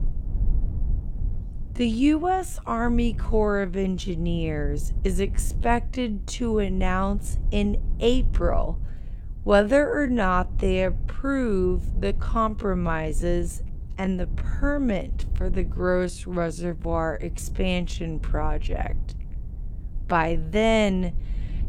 The U.S. Army Corps of Engineers is expected to announce in April whether or not they approve the compromises and the permit for the Gross Reservoir expansion project. By then,